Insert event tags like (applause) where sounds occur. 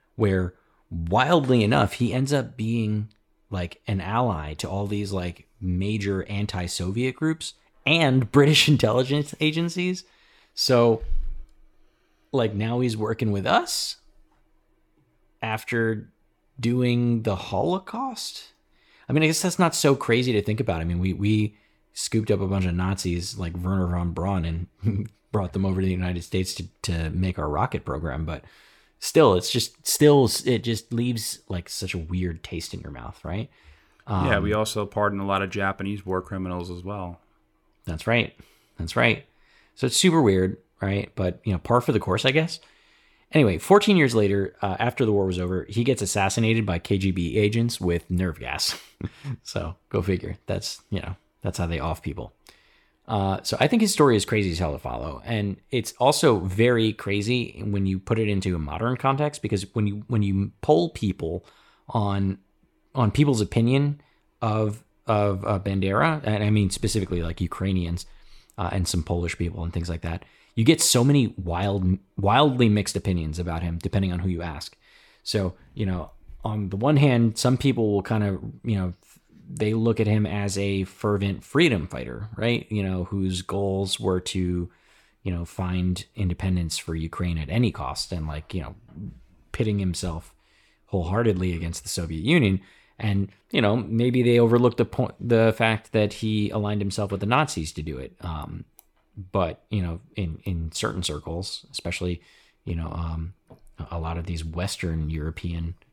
where wildly enough, he ends up being like an ally to all these like major anti-Soviet groups and British intelligence agencies. So, like now he's working with us after doing the Holocaust. I mean, I guess that's not so crazy to think about. I mean, we we scooped up a bunch of Nazis like Werner von Braun and (laughs) brought them over to the United States to to make our rocket program, but still it's just still it just leaves like such a weird taste in your mouth right um, yeah we also pardon a lot of Japanese war criminals as well that's right that's right so it's super weird right but you know par for the course I guess anyway, 14 years later uh, after the war was over he gets assassinated by KGB agents with nerve gas (laughs) so go figure that's you know that's how they off people. Uh, so, I think his story is crazy as hell to follow. And it's also very crazy when you put it into a modern context because when you, when you poll people on, on people's opinion of, of uh, Bandera, and I mean specifically like Ukrainians uh, and some Polish people and things like that, you get so many wild, wildly mixed opinions about him, depending on who you ask. So, you know, on the one hand, some people will kind of, you know, they look at him as a fervent freedom fighter, right? You know, whose goals were to, you know, find independence for Ukraine at any cost and like, you know, pitting himself wholeheartedly against the Soviet Union. And, you know, maybe they overlooked the point, the fact that he aligned himself with the Nazis to do it. Um, but you know, in, in certain circles, especially, you know, um, a lot of these Western European,